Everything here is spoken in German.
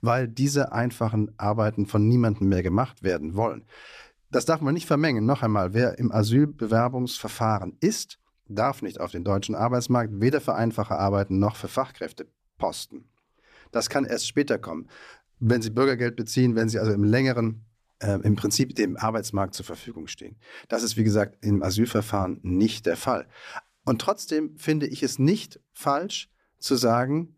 weil diese einfachen Arbeiten von niemandem mehr gemacht werden wollen. Das darf man nicht vermengen. Noch einmal, wer im Asylbewerbungsverfahren ist, darf nicht auf den deutschen Arbeitsmarkt weder für einfache Arbeiten noch für Fachkräfte posten. Das kann erst später kommen, wenn sie Bürgergeld beziehen, wenn sie also im längeren, äh, im Prinzip dem Arbeitsmarkt zur Verfügung stehen. Das ist, wie gesagt, im Asylverfahren nicht der Fall. Und trotzdem finde ich es nicht falsch zu sagen,